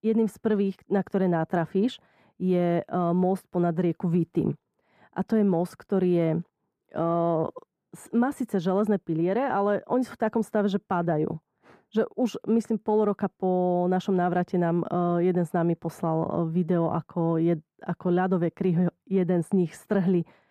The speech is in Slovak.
jedným z prvých, na ktoré natrafíš, je most ponad rieku Vítim. A to je most, ktorý je má síce železné piliere, ale oni sú v takom stave, že padajú. Že už, myslím, pol roka po našom návrate nám jeden z nami poslal video, ako, je, ako ľadové kryhy jeden z nich strhli.